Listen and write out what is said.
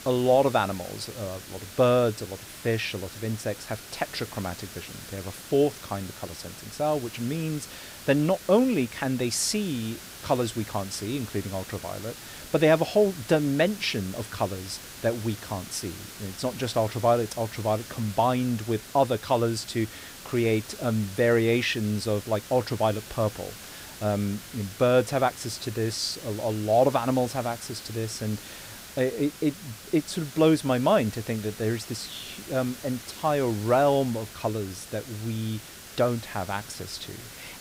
A lot of animals, uh, a lot of birds, a lot of fish, a lot of insects have tetrachromatic vision. They have a fourth kind of color sensing cell, which means that not only can they see. Colors we can't see, including ultraviolet, but they have a whole dimension of colors that we can't see. It's not just ultraviolet; it's ultraviolet combined with other colors to create um, variations of like ultraviolet purple. Um, you know, birds have access to this. A, a lot of animals have access to this, and it it it sort of blows my mind to think that there is this um, entire realm of colors that we. Don't have access to.